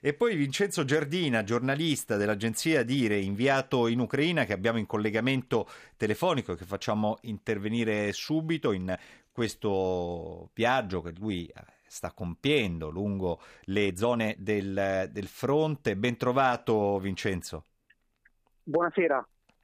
E poi Vincenzo Giardina, giornalista dell'agenzia Dire, di inviato in Ucraina, che abbiamo in collegamento telefonico e che facciamo intervenire subito in questo viaggio che lui ha sta compiendo lungo le zone del, del fronte. Bentrovato Vincenzo. Buonasera.